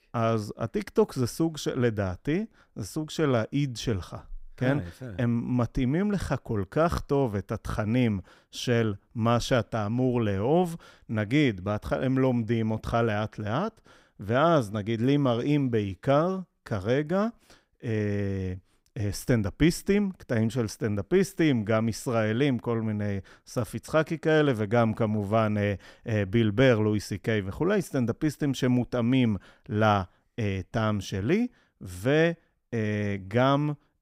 אז הטיקטוק זה סוג, של, לדעתי, זה סוג של האיד שלך. כן? הם מתאימים לך כל כך טוב את התכנים של מה שאתה אמור לאהוב. נגיד, בהתח... הם לומדים אותך לאט-לאט, ואז נגיד לי מראים בעיקר כרגע אה, אה, סטנדאפיסטים, קטעים של סטנדאפיסטים, גם ישראלים, כל מיני סף יצחקי כאלה, וגם כמובן אה, אה, ביל בר, לואי סי קיי וכולי, סטנדאפיסטים שמותאמים לטעם שלי, וגם...